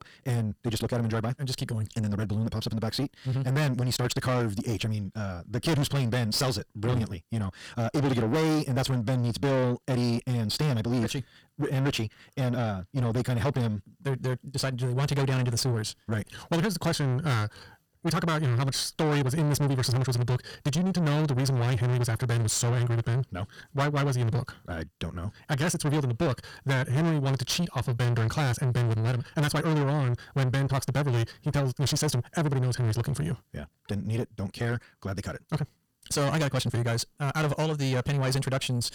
And they just look at him and drive by, and just keep going. And then the red balloon that pops up in the back seat. Mm-hmm. And then when he starts to carve the H, I mean, uh, the kid who's playing Ben sells it brilliantly. Mm-hmm. You know, uh, able to get away. And that's when Ben meets Bill, Eddie, and Stan, I believe Richie, R- and Richie. And uh, you know, they kind of help him. They're they're deciding do they want to go down into the sewers? Right. Well, there the question. Uh, we talk about, you know, how much story was in this movie versus how much was in the book. Did you need to know the reason why Henry was after Ben and was so angry with Ben? No. Why why was he in the book? I don't know. I guess it's revealed in the book that Henry wanted to cheat off of Ben during class and Ben wouldn't let him. And that's why earlier on when Ben talks to Beverly, he tells you know, she says to him, Everybody knows Henry's looking for you. Yeah. Didn't need it, don't care. Glad they cut it. Okay. So I got a question for you guys. Uh, out of all of the uh, Pennywise introductions